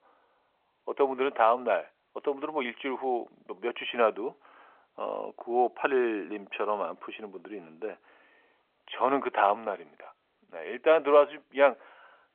어떤 분들은 다음날, 어떤 분들은 뭐 일주일 후, 몇주 지나도, 어, 9581님처럼 안 푸시는 분들이 있는데, 저는 그 다음날입니다. 일단 들어와서 그냥